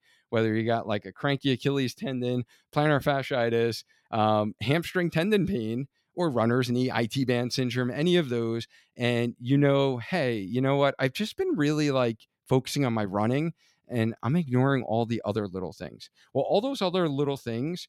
whether you got like a cranky Achilles tendon, plantar fasciitis, um, hamstring tendon pain, or runners, knee, IT band syndrome, any of those, and you know, hey, you know what? I've just been really like focusing on my running and I'm ignoring all the other little things. Well, all those other little things